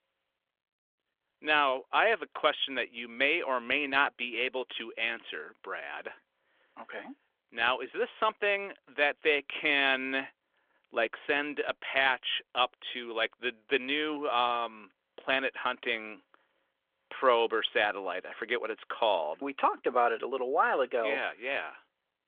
Now, I have a question that you may or may not be able to answer, Brad. Okay. Now, is this something that they can, like, send a patch up to, like, the the new um, planet hunting probe or satellite? I forget what it's called. We talked about it a little while ago. Yeah, yeah.